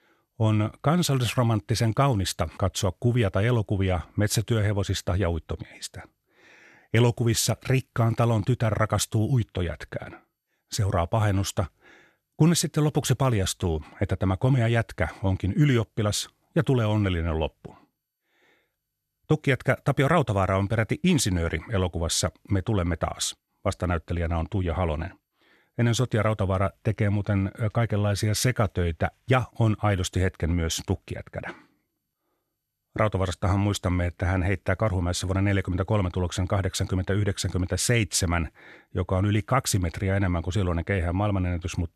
On kansallisromanttisen kaunista katsoa kuvia tai elokuvia metsätyöhevosista ja uittomiehistä. Elokuvissa rikkaan talon tytär rakastuu uittojätkään, seuraa pahenusta, kunnes sitten lopuksi paljastuu, että tämä komea jätkä onkin ylioppilas ja tulee onnellinen loppu. Tukijätkä Tapio Rautavaara on peräti insinööri elokuvassa Me tulemme taas. Vastanäyttelijänä on Tuija Halonen. Ennen sotia Rautavaara tekee muuten kaikenlaisia sekatöitä ja on aidosti hetken myös tukijätkänä. Rautavarastahan muistamme, että hän heittää Karhumäessä vuonna 1943 tuloksen 80 joka on yli kaksi metriä enemmän kuin silloinen keihän maailmanennätys,